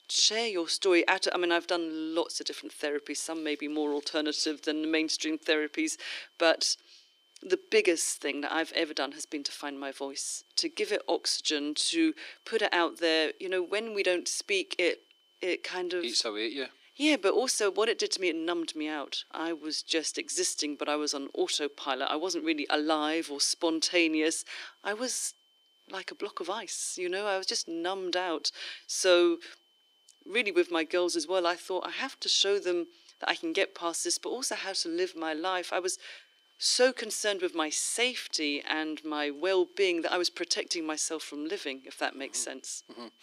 share your story at i mean i've done lots of different therapies some may be more alternative than the mainstream therapies but the biggest thing that i've ever done has been to find my voice to give it oxygen to put it out there you know when we don't speak it it kind of yeah. yeah but also what it did to me it numbed me out i was just existing but i was on autopilot i wasn't really alive or spontaneous i was like a block of ice you know i was just numbed out so Really, with my girls as well, I thought I have to show them that I can get past this, but also how to live my life. I was so concerned with my safety and my well being that I was protecting myself from living, if that makes mm-hmm. sense. Mm-hmm.